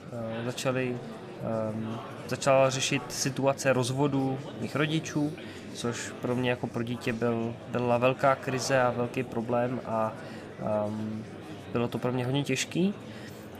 začali, začala řešit situace rozvodu mých rodičů, což pro mě jako pro dítě byla velká krize a velký problém a bylo to pro mě hodně těžký.